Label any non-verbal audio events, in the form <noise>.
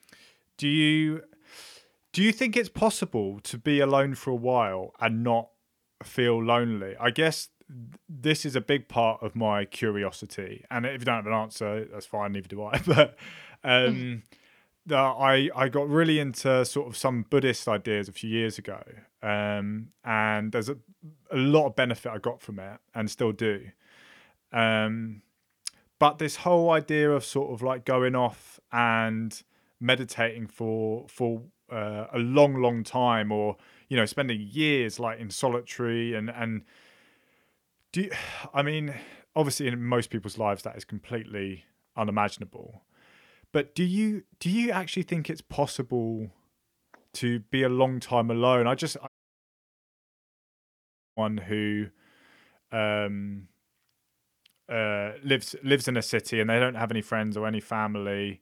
do you do you think it's possible to be alone for a while and not feel lonely? I guess this is a big part of my curiosity. And if you don't have an answer, that's fine, neither do I. <laughs> but um, <laughs> uh, I, I got really into sort of some Buddhist ideas a few years ago. Um, and there's a, a lot of benefit I got from it and still do. Um, but this whole idea of sort of like going off and meditating for. for uh, a long long time or you know spending years like in solitary and and do you, i mean obviously in most people's lives that is completely unimaginable but do you do you actually think it's possible to be a long time alone i just someone who um uh lives lives in a city and they don't have any friends or any family